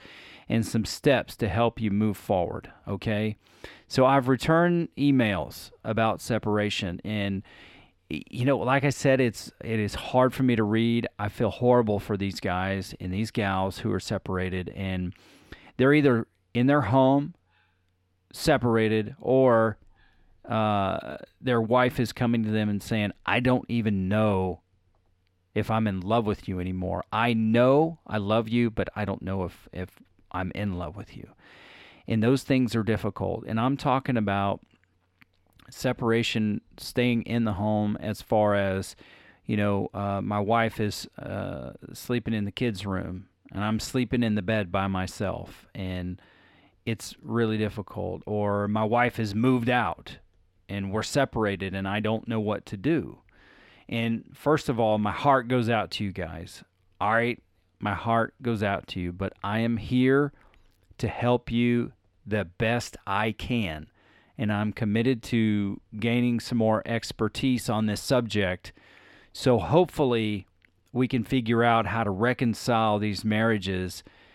and some steps to help you move forward. Okay? So I've returned emails about separation. And you know, like I said, it's it is hard for me to read. I feel horrible for these guys and these gals who are separated and they're either in their home separated or uh, their wife is coming to them and saying, "I don't even know if I'm in love with you anymore. I know I love you, but I don't know if if I'm in love with you." And those things are difficult. And I'm talking about separation, staying in the home. As far as you know, uh, my wife is uh, sleeping in the kids' room, and I'm sleeping in the bed by myself, and it's really difficult. Or my wife has moved out. And we're separated, and I don't know what to do. And first of all, my heart goes out to you guys. All right, my heart goes out to you, but I am here to help you the best I can. And I'm committed to gaining some more expertise on this subject. So hopefully, we can figure out how to reconcile these marriages